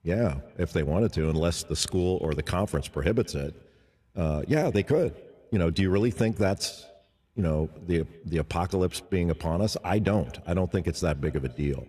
"Yeah, if they wanted to, unless the school or the conference prohibits it, uh, yeah, they could." You know, do you really think that's? You know the the apocalypse being upon us i don't i don't think it's that big of a deal